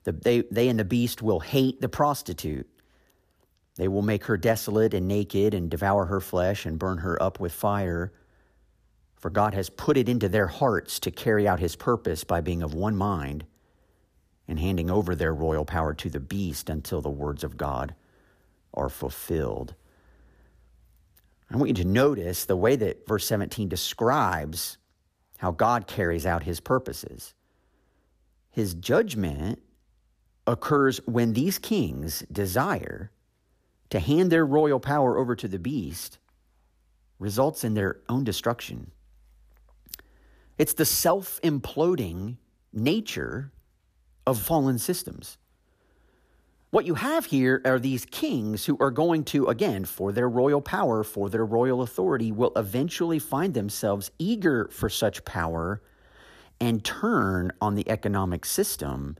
the, they, they and the beast will hate the prostitute. They will make her desolate and naked and devour her flesh and burn her up with fire. For God has put it into their hearts to carry out his purpose by being of one mind and handing over their royal power to the beast until the words of God are fulfilled. I want you to notice the way that verse 17 describes how God carries out his purposes. His judgment occurs when these kings desire. To hand their royal power over to the beast results in their own destruction. It's the self imploding nature of fallen systems. What you have here are these kings who are going to, again, for their royal power, for their royal authority, will eventually find themselves eager for such power and turn on the economic system